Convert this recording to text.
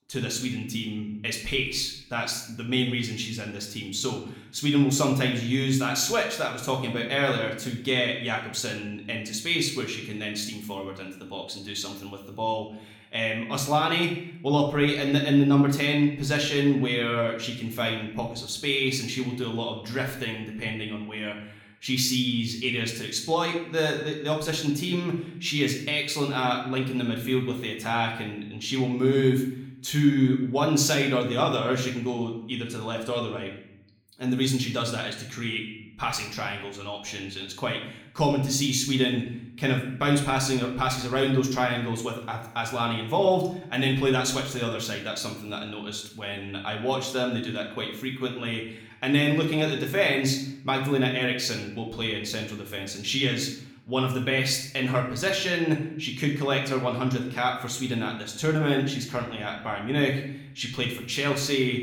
to the Sweden team is pace. That's the main reason she's in this team. So Sweden will sometimes use that switch that I was talking about earlier to get Jakobsson into space where she can then steam forward into the box and do something with the ball. Um Oslani will operate in the in the number 10 position where she can find pockets of space and she will do a lot of drifting depending on where. She sees areas to exploit the, the, the opposition team. She is excellent at linking the midfield with the attack and, and she will move to one side or the other. She can go either to the left or the right. And the reason she does that is to create passing triangles and options. And it's quite common to see Sweden. Kind of bounce passing or passes around those triangles with Aslani involved and then play that switch to the other side. That's something that I noticed when I watched them. They do that quite frequently. And then looking at the defence, Magdalena Eriksson will play in central defence and she is one of the best in her position. She could collect her 100th cap for Sweden at this tournament. She's currently at Bayern Munich. She played for Chelsea.